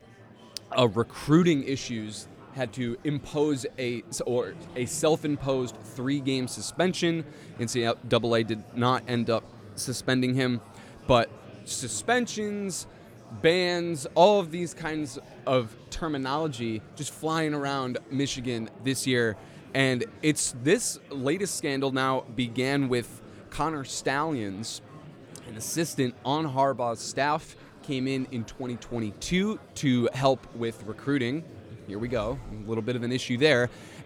uh, recruiting issues. Had to impose a or a self-imposed three-game suspension. NCAA did not end up suspending him, but suspensions, bans, all of these kinds of terminology just flying around Michigan this year. And it's this latest scandal now began with Connor Stallions, an assistant on Harbaugh's staff, came in in 2022 to help with recruiting. Here we go. A little bit of an issue there,